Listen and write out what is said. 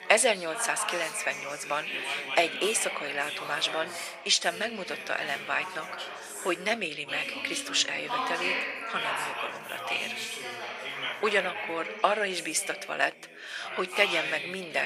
1898-ban egy éjszakai látomásban Isten megmutatta Ellen White-nak, hogy nem éli meg Krisztus eljövetelét, hanem nyugalomra tér. Ugyanakkor arra is biztatva lett, hogy tegyen meg